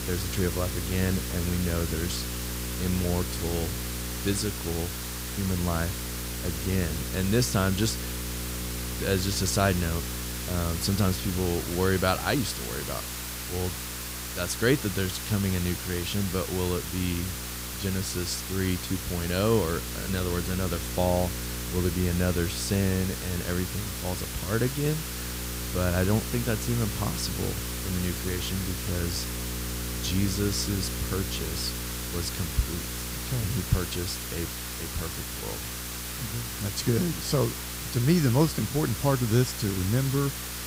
there's the tree of life again and we know there's immortal physical human life again and this time just as just a side note um, sometimes people worry about i used to worry about well that's great that there's coming a new creation, but will it be Genesis 3, 2.0? Or in other words, another fall, will there be another sin and everything falls apart again? But I don't think that's even possible in the new creation because Jesus's purchase was complete. That's right. And he purchased a, a perfect world agreed that's good so to me the most important part of this to remember